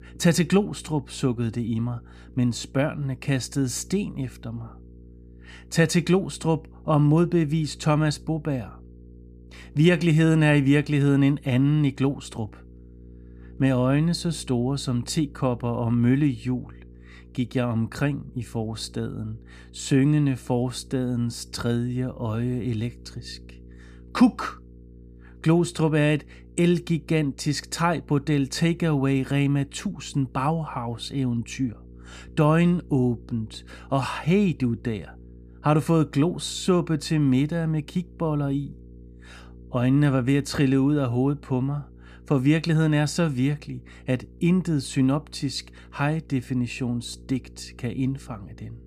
Tag til Glostrup, sukkede det i mig, mens børnene kastede sten efter mig. Tag til Glostrup og modbevis Thomas Bobær. Virkeligheden er i virkeligheden en anden i Glostrup. Med øjne så store som tekopper og møllehjul gik jeg omkring i forstaden, syngende forstadens tredje øje elektrisk. Kuk! Glostrup er et elgigantisk teg på takeaway Rema 1000 eventyr. Døgn åbent, og hey du der! Har du fået glossuppe til middag med kickboller i? Øjnene var ved at trille ud af hovedet på mig, for virkeligheden er så virkelig, at intet synoptisk high kan indfange den.